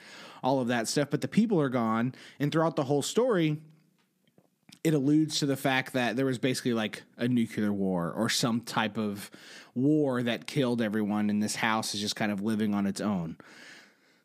all of that stuff. But the people are gone. And throughout the whole story, it alludes to the fact that there was basically like a nuclear war or some type of war that killed everyone, and this house is just kind of living on its own.